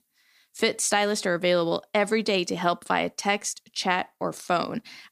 Fit stylists are available every day to help via text, chat, or phone.